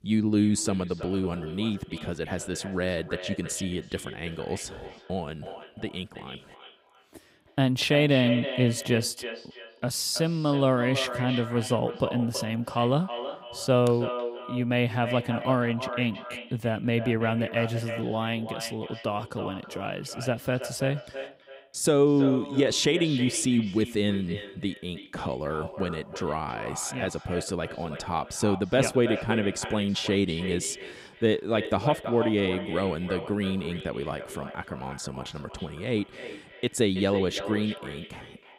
you lose some of the blue underneath because it has this red that you can see at different angles on the ink line. And shading is just. A similarish kind of result, but in the same color. So you may have like an orange ink that maybe around the edges of the line gets a little darker when it dries. Is that fair to say? So yeah, shading you see within the ink color when it dries, yep. as opposed to like on top. So the best yep. way to kind of explain shading is that like the Hufgordier growing the green ink that we like from Ackerman so much, number twenty eight. It's a yellowish green ink